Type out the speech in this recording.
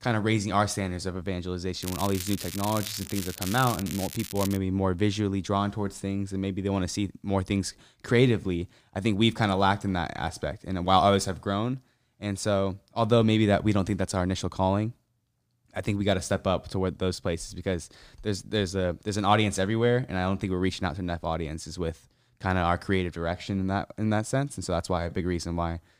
Kind of raising our standards of evangelization when all these new technologies and things have come out and more people are maybe more visually drawn towards things and maybe they want to see more things creatively, I think we've kind of lacked in that aspect and while others have grown and so although maybe that we don't think that's our initial calling, I think we got to step up toward those places because there's there's a there's an audience everywhere, and I don't think we're reaching out to enough audiences with kind of our creative direction in that in that sense, and so that's why a big reason why.